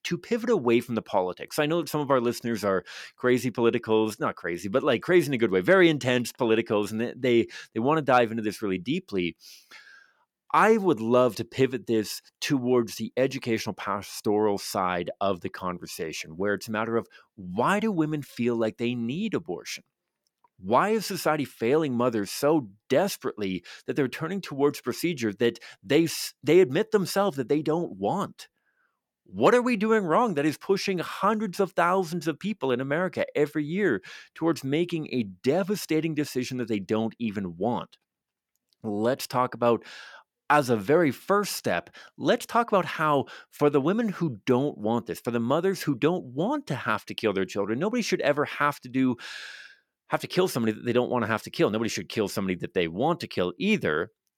to pivot away from the politics. I know that some of our listeners are crazy politicals—not crazy, but like crazy in a good way, very intense politicals—and they they want to dive into this really deeply. I would love to pivot this towards the educational pastoral side of the conversation, where it's a matter of why do women feel like they need abortion. Why is society failing mothers so desperately that they're turning towards procedure that they they admit themselves that they don't want? What are we doing wrong that is pushing hundreds of thousands of people in America every year towards making a devastating decision that they don't even want? Let's talk about, as a very first step, let's talk about how for the women who don't want this, for the mothers who don't want to have to kill their children, nobody should ever have to do have to kill somebody that they don't want to have to kill nobody should kill somebody that they want to kill either